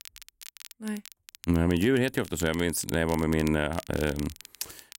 Nej Nej men djur heter ju ofta så. Jag minns när jag var med min, äh,